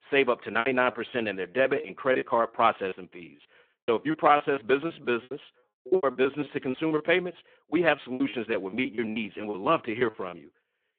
save up to 99% in their debit and credit card processing fees. So if you process business to business or business to consumer payments, we have solutions that will meet your needs and would love to hear from you.